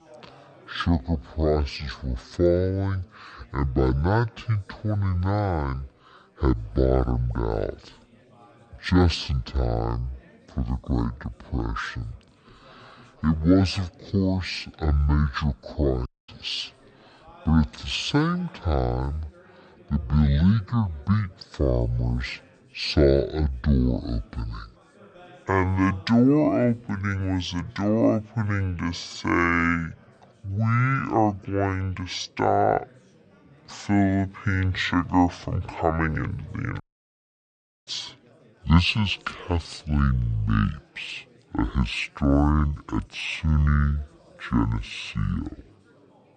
Sugar prices were falling and by 1929 had bottomed out, just in time for the Great Depression. It was, of course, a major crisis. But at the same time, the beleaguered beet farmers saw a door opening. And the door opening was a door opening to say, we are going to stop Philippine sugar from coming into the United States. This is Kathleen Mapes, a historian at SUNY Geneseo.